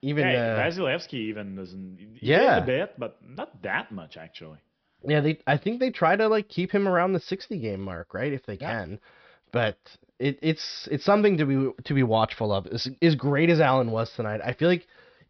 even hey, uh, even yeah a bit, but not that much actually. Yeah, they I think they try to like keep him around the 60 game mark, right? If they yeah. can, but it it's it's something to be to be watchful of. As, as great as Allen was tonight, I feel like.